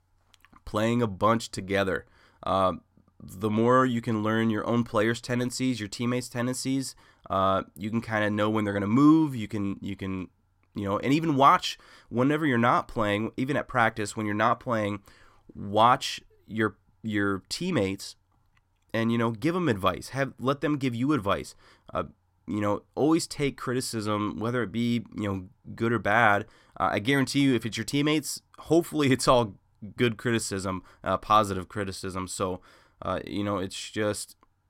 playing a bunch together uh, the more you can learn your own players tendencies your teammates tendencies uh, you can kind of know when they're going to move you can you can you know and even watch whenever you're not playing even at practice when you're not playing watch your your teammates and you know, give them advice. Have let them give you advice. Uh, you know, always take criticism, whether it be you know good or bad. Uh, I guarantee you, if it's your teammates, hopefully it's all good criticism, uh, positive criticism. So uh, you know, it's just